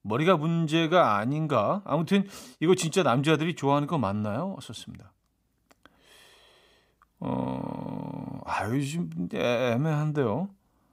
머리가 문제가 아닌가? 아무튼, 이거 진짜 남자들이 좋아하는 거 맞나요? 썼습니다. 어, 아유, 좀 애매한데요.